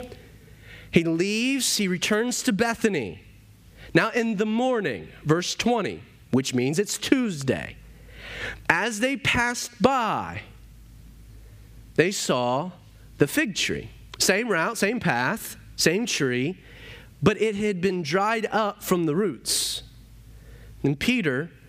he leaves he returns to bethany now, in the morning, verse 20, which means it's Tuesday, as they passed by, they saw the fig tree. Same route, same path, same tree, but it had been dried up from the roots. And Peter,